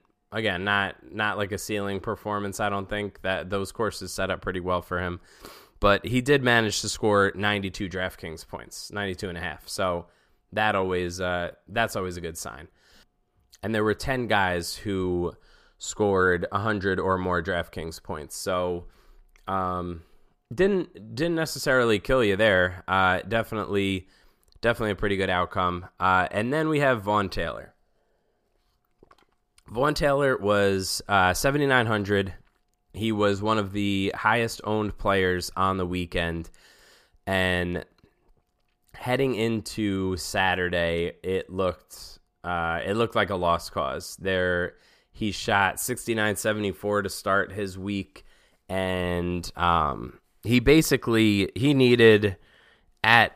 again not not like a ceiling performance I don't think that those courses set up pretty well for him but he did manage to score 92 DraftKings points 92 and a half so that always uh, that's always a good sign, and there were ten guys who scored hundred or more DraftKings points, so um, didn't didn't necessarily kill you there. Uh, definitely, definitely a pretty good outcome. Uh, and then we have Vaughn Taylor. Vaughn Taylor was uh, seventy nine hundred. He was one of the highest owned players on the weekend, and heading into saturday it looked uh, it looked like a lost cause there he shot 69 74 to start his week and um, he basically he needed at